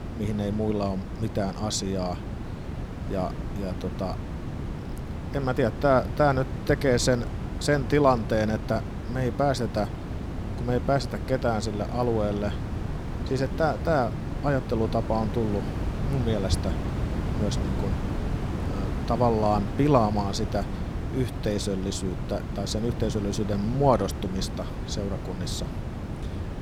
mihin ei muilla ole mitään asiaa ja, ja tota, en mä tiedä, tämä, tämä nyt tekee sen, sen, tilanteen, että me ei päästetä, kun me ei päästetä ketään sille alueelle. Siis että tämä, ajattelutapa on tullut mun mielestä myös niin kuin, tavallaan pilaamaan sitä yhteisöllisyyttä tai sen yhteisöllisyyden muodostumista seurakunnissa.